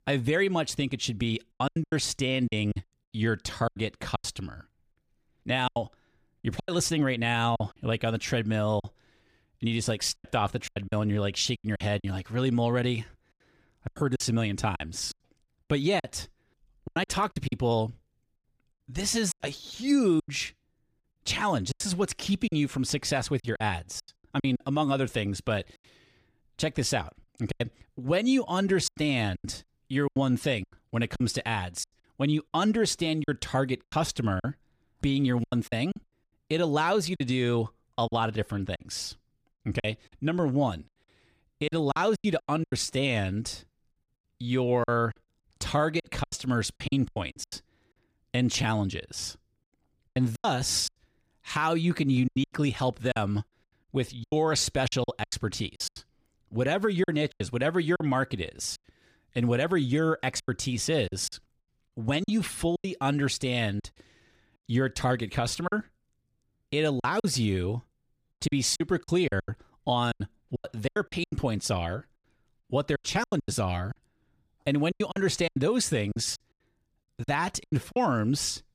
i very much think it should be understanding your target customer. now, you're probably listening right now, you're like on the treadmill, and you just like stepped off the treadmill and you're like shaking your head and you're like, really mulready. i've heard this a million times. but yet, when I talk to people, this is a huge challenge. This is what's keeping you from success with your ads. I mean, among other things, but check this out. Okay. When you understand your one thing when it comes to ads, when you understand your target customer being your one thing, it allows you to do a lot of different things. Okay. Number one, it allows you to understand your. Target customers' pain points and challenges, and thus how you can uniquely help them with your special expertise. Whatever your niche is, whatever your market is, and whatever your expertise is, when you fully understand your target customer, it allows you to be super clear on what their pain points are, what their challenges are. And when you understand those things, that informs